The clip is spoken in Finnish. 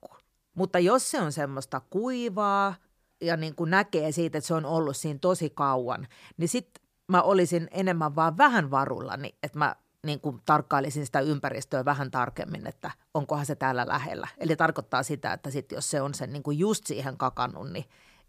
Mutta jos se on semmoista kuivaa ja niin kuin näkee siitä, että se on ollut siinä tosi kauan, niin sitten mä olisin enemmän vaan vähän varullani, että mä niin tarkkailisin sitä ympäristöä vähän tarkemmin, että onkohan se täällä lähellä. Eli tarkoittaa sitä, että sit jos se on sen niin kuin just siihen kakannut, niin